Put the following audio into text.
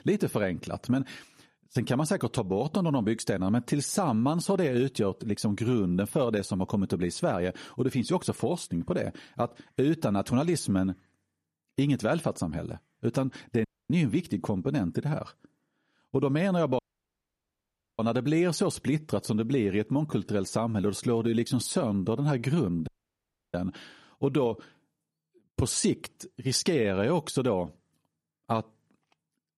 Lite förenklat. Men sen kan man säkert ta bort någon av de byggstenarna. Men tillsammans har det utgjort liksom grunden för det som har kommit att bli Sverige. Och Det finns ju också forskning på det. Att Utan nationalismen, inget välfärdssamhälle. Utan det är en viktig komponent i det här. Och då menar jag bara när det blir så splittrat som det blir i ett mångkulturellt samhälle då slår det liksom sönder den här grunden. Och då på sikt riskerar jag också då att